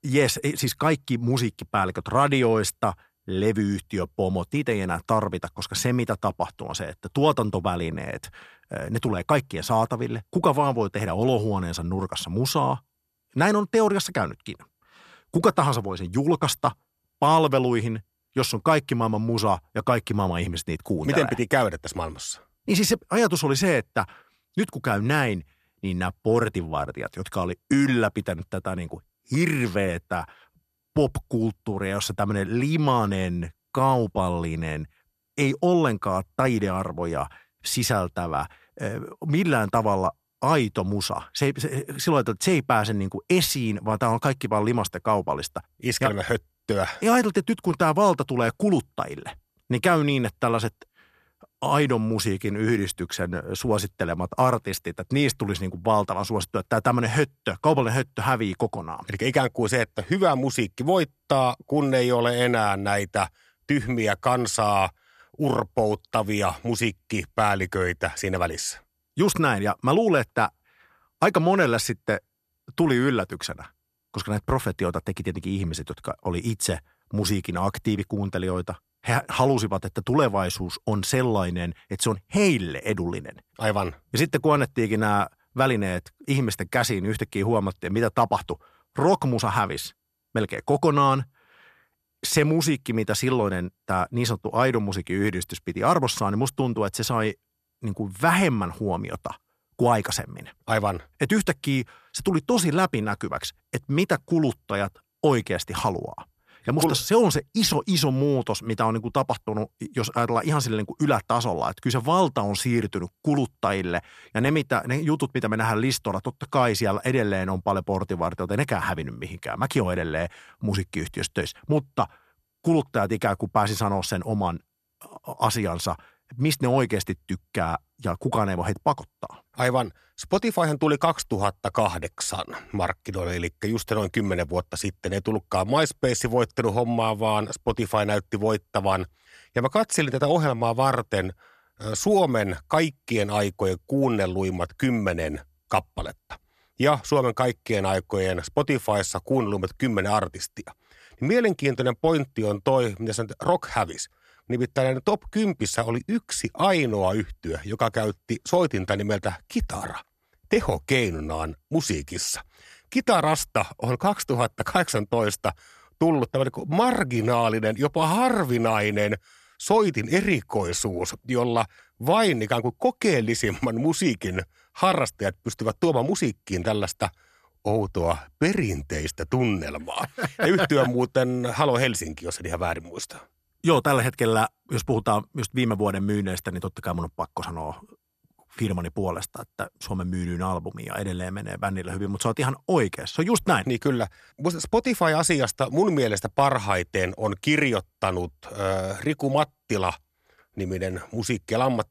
Yes, siis kaikki musiikkipäälliköt radioista – levyyhtiö niitä ei enää tarvita, koska se mitä tapahtuu on se, että tuotantovälineet, ne tulee kaikkien saataville. Kuka vaan voi tehdä olohuoneensa nurkassa musaa. Näin on teoriassa käynytkin. Kuka tahansa voisi sen julkaista palveluihin, jos on kaikki maailman musa ja kaikki maailman ihmiset niitä kuuntelee. Miten piti käydä tässä maailmassa? Niin siis se ajatus oli se, että nyt kun käy näin, niin nämä portinvartijat, jotka oli ylläpitänyt tätä niin kuin hirveätä Popkulttuuria, jossa tämmöinen limanen, kaupallinen, ei ollenkaan taidearvoja sisältävä, millään tavalla aito musa. Se, se, silloin, ajatelti, että se ei pääse niinku esiin, vaan tämä on kaikki vain limasta kaupallista. Iskäämme höttöä. Ja, ja ajatelti, että nyt kun tämä valta tulee kuluttajille, niin käy niin, että tällaiset aidon musiikin yhdistyksen suosittelemat artistit, että niistä tulisi niin kuin valtavan suosittua. Tämä tämmöinen höttö, kaupallinen höttö hävii kokonaan. Eli ikään kuin se, että hyvä musiikki voittaa, kun ei ole enää näitä tyhmiä kansaa urpouttavia musiikkipäälliköitä siinä välissä. Just näin, ja mä luulen, että aika monelle sitten tuli yllätyksenä, koska näitä profetioita teki tietenkin ihmiset, jotka oli itse musiikin aktiivikuuntelijoita, he halusivat, että tulevaisuus on sellainen, että se on heille edullinen. Aivan. Ja sitten kun annettiinkin nämä välineet ihmisten käsiin, yhtäkkiä huomattiin, mitä tapahtui. Rockmusa hävis melkein kokonaan. Se musiikki, mitä silloinen tämä niin sanottu aidon musiikkiyhdistys piti arvossaan, niin musta tuntuu, että se sai niin vähemmän huomiota kuin aikaisemmin. Aivan. Että yhtäkkiä se tuli tosi läpinäkyväksi, että mitä kuluttajat oikeasti haluaa. Ja musta se on se iso, iso muutos, mitä on niin kuin tapahtunut, jos ajatellaan ihan sille niin kuin ylätasolla, että kyllä se valta on siirtynyt kuluttajille ja ne, mitä, ne jutut, mitä me nähdään listoilla, totta kai siellä edelleen on paljon portinvartijoita, ei nekään hävinnyt mihinkään. Mäkin olen edelleen musiikkiyhtiössä töissä. mutta kuluttajat ikään kuin pääsi sanoa sen oman asiansa mistä ne oikeasti tykkää ja kukaan ei voi heitä pakottaa. Aivan. Spotifyhan tuli 2008 markkinoille, eli just noin 10 vuotta sitten. Ei tullutkaan MySpace voittanut hommaa, vaan Spotify näytti voittavan. Ja mä katselin tätä ohjelmaa varten Suomen kaikkien aikojen kuunneluimmat 10 kappaletta. Ja Suomen kaikkien aikojen Spotifyssa kuunnelluimmat 10 artistia. Mielenkiintoinen pointti on toi, mitä se rock hävis. Nimittäin top kympissä oli yksi ainoa yhtyö, joka käytti soitinta nimeltä kitara tehokeinonaan musiikissa. Kitarasta on 2018 tullut tämmöinen marginaalinen, jopa harvinainen soitin erikoisuus, jolla vain kuin kokeellisimman musiikin harrastajat pystyvät tuomaan musiikkiin tällaista outoa perinteistä tunnelmaa. Ja yhtyä muuten Halo Helsinki, jos en ihan väärin muistaa. Joo, tällä hetkellä, jos puhutaan just viime vuoden myyneistä, niin totta kai mun on pakko sanoa firmani puolesta, että Suomen myynyin albumia ja edelleen menee bändillä hyvin, mutta se oot ihan oikeassa. Se on just näin. Niin kyllä. Musta Spotify-asiasta mun mielestä parhaiten on kirjoittanut äh, Riku Mattila-niminen